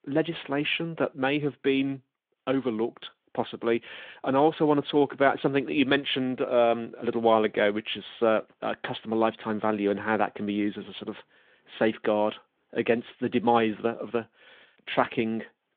legislation that may have been overlooked. Possibly, and I also want to talk about something that you mentioned um, a little while ago, which is uh, uh, customer lifetime value and how that can be used as a sort of safeguard against the demise of the, of the tracking